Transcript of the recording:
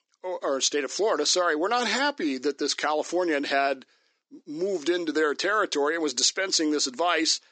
or state of Florida—sorry—we're not happy that this Californian had. Moved into their territory and was dispensing this advice